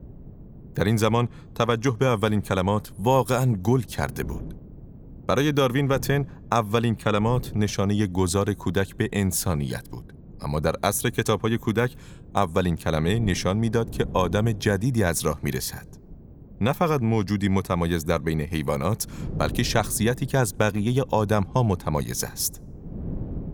در این زمان توجه به اولین کلمات واقعا گل کرده بود. برای داروین و تن اولین کلمات نشانه گذار کودک به انسانیت بود. اما در عصر کتاب های کودک اولین کلمه نشان میداد که آدم جدیدی از راه می رسد. نه فقط موجودی متمایز در بین حیوانات بلکه شخصیتی که از بقیه آدم ها متمایز است.